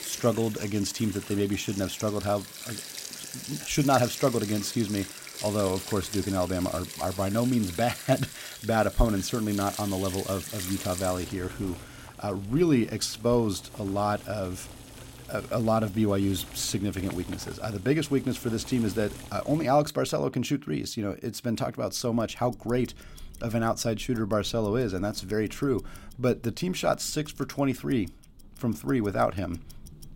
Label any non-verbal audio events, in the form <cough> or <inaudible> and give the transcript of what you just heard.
struggled against teams that they maybe shouldn't have struggled have uh, should not have struggled against. Excuse me. Although of course Duke and Alabama are, are by no means bad <laughs> bad opponents. Certainly not on the level of of Utah Valley here, who uh, really exposed a lot of. A lot of BYU's significant weaknesses. Uh, the biggest weakness for this team is that uh, only Alex Barcelo can shoot threes. You know, it's been talked about so much how great of an outside shooter Barcelo is, and that's very true. But the team shot six for 23 from three without him